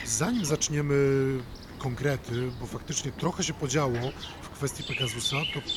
Zanim zaczniemy konkrety, bo faktycznie trochę się podziało w kwestii Pegasusa, to